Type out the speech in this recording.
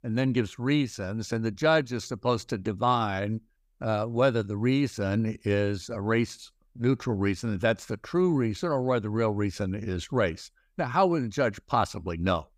and then gives reasons. And the judge is supposed to divine uh, whether the reason is a race neutral reason, that that's the true reason, or whether the real reason is race. Now, how would the judge possibly know?